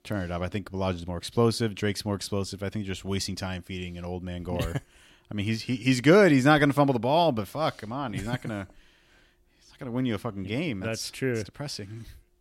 Turn it up. I think Balaj is more explosive. Drake's more explosive. I think just wasting time feeding an old man Gore. Yeah. I mean, he's he, he's good. He's not going to fumble the ball, but fuck, come on, he's not going to he's not going to win you a fucking game. That's, that's true. It's that's depressing.